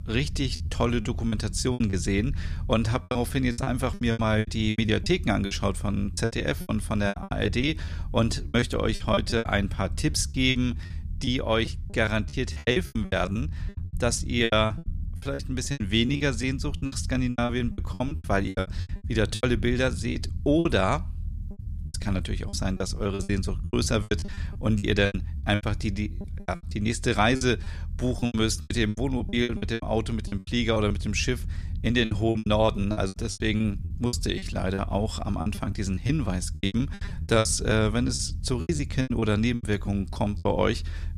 richtig tolle Dokumentationen gesehen und habe daraufhin jetzt einfach mir mal die Mediatheken angeschaut von ZDF und von der ARD und möchte euch heute ein paar Tipps geben, die euch garantiert helfen werden dass ihr vielleicht ein bisschen weniger Sehnsucht nach Skandinavien bekommt, weil ihr wieder tolle Bilder seht oder es kann natürlich auch sein, dass eure Sehnsucht größer wird und ihr dann einfach die, die, ja, die nächste Reise buchen müsst mit dem Wohnmobil, mit dem Auto, mit dem Flieger oder mit dem Schiff in den hohen Norden. Also deswegen musste ich leider auch am Anfang diesen Hinweis geben, dass äh, wenn es zu Risiken oder Nebenwirkungen kommt bei euch,